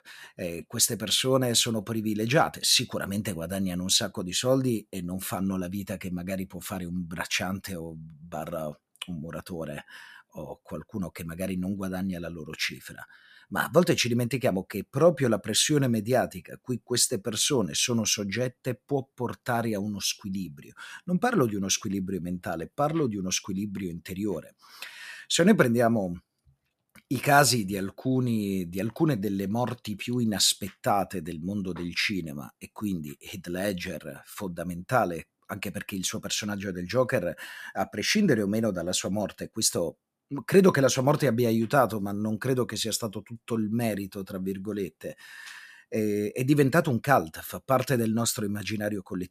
eh, queste persone sono privilegiate. Sicuramente guadagnano un sacco di soldi e non fanno la vita che magari può fare un bracciante o barra un muratore o qualcuno che magari non guadagna la loro cifra. Ma a volte ci dimentichiamo che proprio la pressione mediatica a cui queste persone sono soggette può portare a uno squilibrio. Non parlo di uno squilibrio mentale, parlo di uno squilibrio interiore. Se noi prendiamo i casi di, alcuni, di alcune delle morti più inaspettate del mondo del cinema e quindi Heath Ledger fondamentale, anche perché il suo personaggio è del Joker a prescindere o meno dalla sua morte. Questo credo che la sua morte abbia aiutato, ma non credo che sia stato tutto il merito, tra virgolette. È, è diventato un cult, fa parte del nostro immaginario